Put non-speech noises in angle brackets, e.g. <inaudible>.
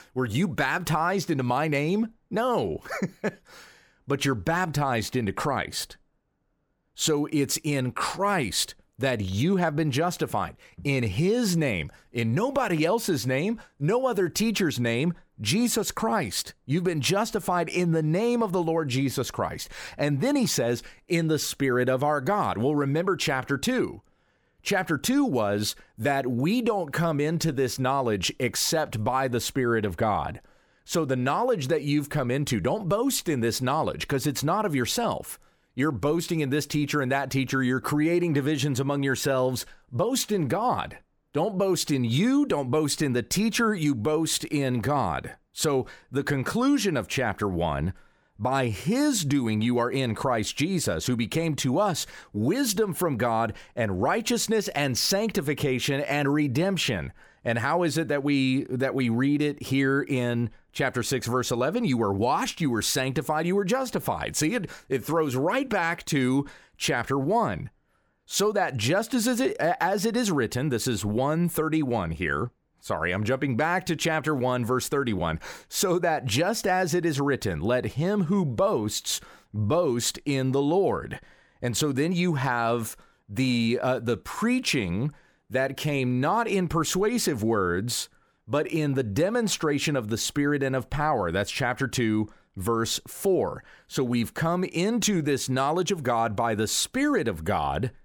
were you baptized into my name no <laughs> but you're baptized into christ so it's in christ that you have been justified in his name in nobody else's name no other teacher's name Jesus Christ you've been justified in the name of the Lord Jesus Christ and then he says in the spirit of our god we'll remember chapter 2 chapter 2 was that we don't come into this knowledge except by the spirit of god so the knowledge that you've come into don't boast in this knowledge because it's not of yourself you're boasting in this teacher and that teacher. You're creating divisions among yourselves. Boast in God. Don't boast in you. Don't boast in the teacher. You boast in God. So, the conclusion of chapter one by his doing you are in christ jesus who became to us wisdom from god and righteousness and sanctification and redemption and how is it that we that we read it here in chapter 6 verse 11 you were washed you were sanctified you were justified see it it throws right back to chapter 1 so that just as it as it is written this is 131 here Sorry, I'm jumping back to chapter 1, verse 31. So that just as it is written, let him who boasts boast in the Lord. And so then you have the, uh, the preaching that came not in persuasive words, but in the demonstration of the Spirit and of power. That's chapter 2, verse 4. So we've come into this knowledge of God by the Spirit of God.